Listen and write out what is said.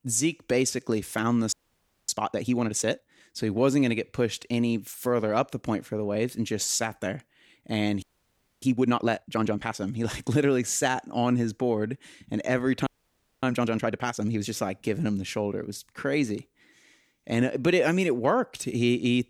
Zeke basically found the spot that he wanted to sit. So he wasn't going to get pushed any further up the point for the waves and just sat there. And he would not let John John pass him. He like literally sat on his board. And every time John John tried to pass him, he was just like giving him the shoulder. It was crazy. And, but it, I mean, it worked. He he